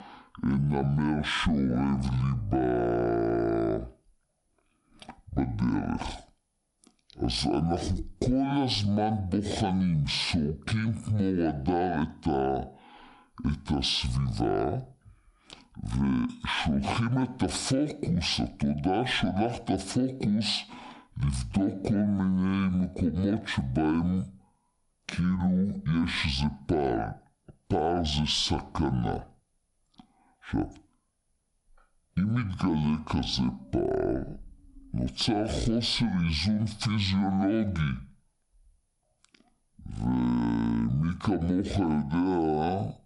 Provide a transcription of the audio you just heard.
נמר שאורב לי ב... בדרך. אז אנחנו כל הזמן בוחנים, סורקים כמו רדאר את, ה... את הסביבה ושולחים את הפוקוס, התודעה שולחת את הפוקוס לבדוק כל מיני מקומות שבהם כאילו יש איזה פער. פער זה סכנה. עכשיו, אם מתגלה כזה פער, נוצר חוסר איזון פיזיולוגי. ומי כמוך יודע,